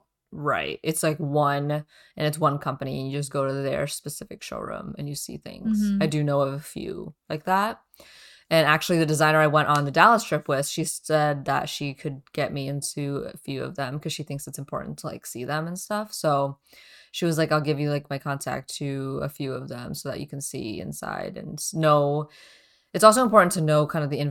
Right, it's like one and it's one company, and you just go to their specific showroom and you see things. Mm-hmm. I do know of a few like that. And actually, the designer I went on the Dallas trip with, she said that she could get me into a few of them because she thinks it's important to like see them and stuff. So she was like, "I'll give you like my contact to a few of them so that you can see inside and know." It's also important to know kind of the